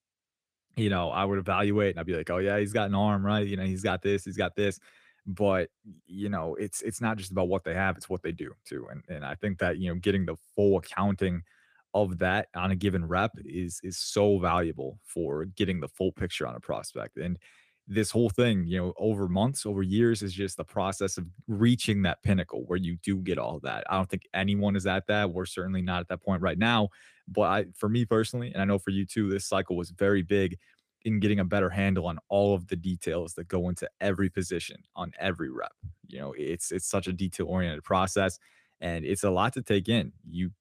You know, I would evaluate and I'd be like, Oh, yeah, he's got an arm, right? You know, he's got this, he's got this. But you know, it's it's not just about what they have, it's what they do too. And and I think that you know, getting the full accounting of that on a given rep is is so valuable for getting the full picture on a prospect. And this whole thing, you know, over months, over years is just the process of reaching that pinnacle where you do get all that. I don't think anyone is at that. We're certainly not at that point right now. But I, for me personally, and I know for you too, this cycle was very big in getting a better handle on all of the details that go into every position on every rep. you know, it's it's such a detail oriented process and it's a lot to take in. you